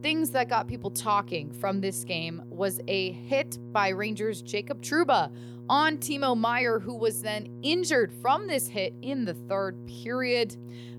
things that got people talking from this game was a hit by Rangers Jacob Truba on Timo Meyer, who was then injured from this hit in the third period.